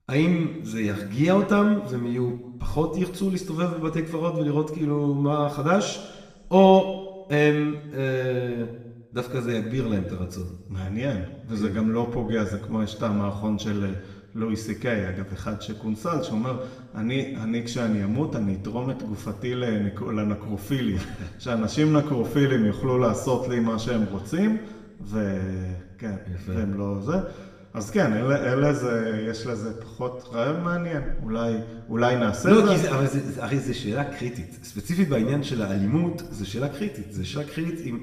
האם זה ירגיע אותם, והם יהיו פחות ירצו להסתובב בבתי קברות ולראות כאילו מה חדש, או דווקא זה יגביר להם את הרצון. מעניין. וזה גם לא פוגע, זה כמו יש את המערכון של... לואי סי-קיי, אגב, אחד שקונסל, שאומר, אני, אני כשאני אמות, אני אתרום את גופתי לנק... לנקרופיליה. שאנשים נקרופילים יוכלו לעשות לי מה שהם רוצים, וכן, והם לא זה. אז כן, אלה, אלה זה, יש לזה פחות רעיון מעניין. אולי, אולי נעשה את לא, זה. לא, כי זה, אבל זה, הרי, זו שאלה קריטית. ספציפית בעניין של האלימות, זו שאלה קריטית. זו שאלה קריטית אם